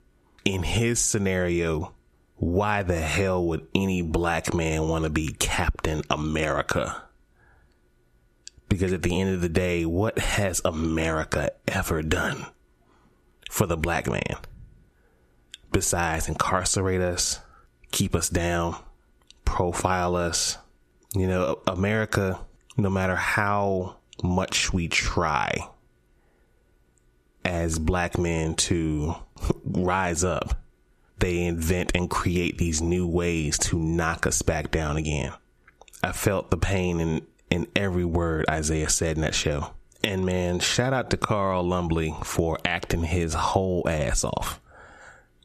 In his scenario, why the hell would any black man want to be Captain America? because at the end of the day what has america ever done for the black man besides incarcerate us keep us down profile us you know america no matter how much we try as black men to rise up they invent and create these new ways to knock us back down again i felt the pain and in every word Isaiah said in that show, and man, shout out to Carl Lumbly for acting his whole ass off,